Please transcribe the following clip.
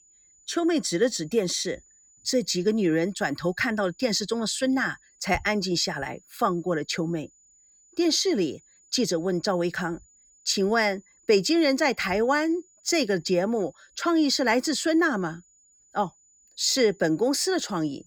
，秋妹指了指电视，这几个女人转头看到了电视中的孙娜，才安静下来，放过了秋妹。电视里，记者问赵维康：“请问北京人在台湾？”这个节目创意是来自孙娜吗？哦，是本公司的创意